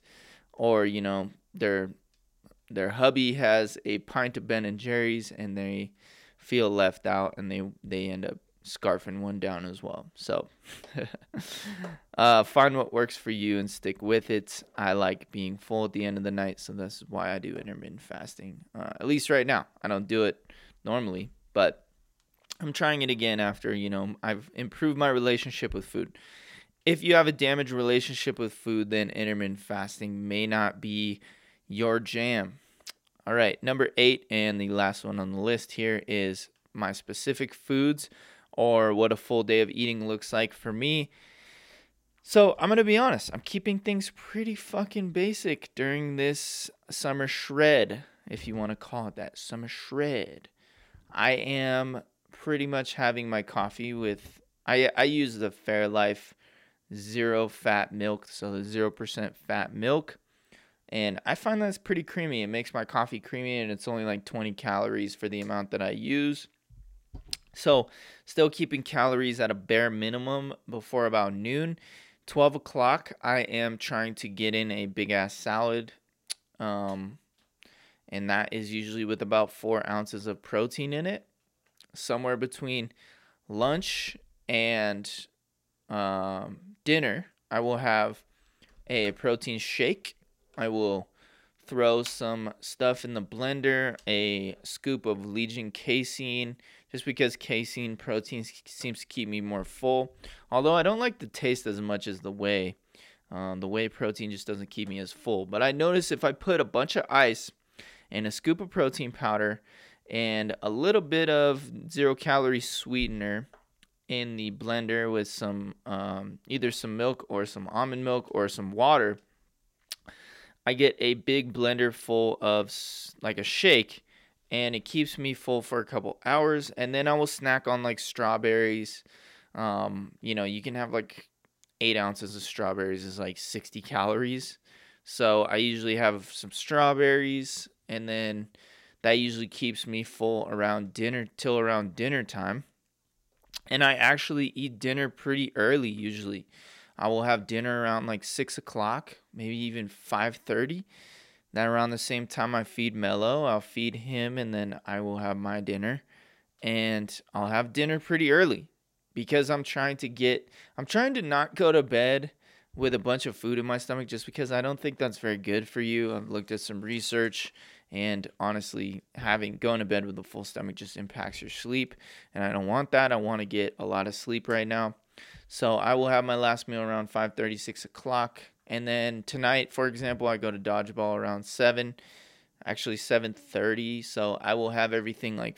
or you know their their hubby has a pint of ben and jerry's and they feel left out and they they end up scarfing one down as well so uh find what works for you and stick with it i like being full at the end of the night so that's why i do intermittent fasting uh, at least right now i don't do it normally but I'm trying it again after, you know, I've improved my relationship with food. If you have a damaged relationship with food, then intermittent fasting may not be your jam. All right, number 8 and the last one on the list here is my specific foods or what a full day of eating looks like for me. So, I'm going to be honest. I'm keeping things pretty fucking basic during this summer shred, if you want to call it that, summer shred. I am Pretty much having my coffee with I I use the Fairlife zero fat milk so the zero percent fat milk, and I find that's pretty creamy. It makes my coffee creamy, and it's only like twenty calories for the amount that I use. So still keeping calories at a bare minimum. Before about noon, twelve o'clock, I am trying to get in a big ass salad, um, and that is usually with about four ounces of protein in it. Somewhere between lunch and um, dinner, I will have a protein shake. I will throw some stuff in the blender, a scoop of Legion casein, just because casein protein seems to keep me more full. Although I don't like the taste as much as the whey. Um, the whey protein just doesn't keep me as full. But I notice if I put a bunch of ice and a scoop of protein powder, and a little bit of zero-calorie sweetener in the blender with some, um, either some milk or some almond milk or some water. I get a big blender full of s- like a shake, and it keeps me full for a couple hours. And then I will snack on like strawberries. Um, you know, you can have like eight ounces of strawberries is like sixty calories. So I usually have some strawberries, and then that usually keeps me full around dinner till around dinner time and i actually eat dinner pretty early usually i will have dinner around like six o'clock maybe even five thirty that around the same time i feed mello i'll feed him and then i will have my dinner and i'll have dinner pretty early because i'm trying to get i'm trying to not go to bed with a bunch of food in my stomach, just because I don't think that's very good for you. I've looked at some research and honestly having going to bed with a full stomach just impacts your sleep. And I don't want that. I want to get a lot of sleep right now. So I will have my last meal around 5:30, 6 o'clock. And then tonight, for example, I go to dodgeball around 7. Actually, 7:30. So I will have everything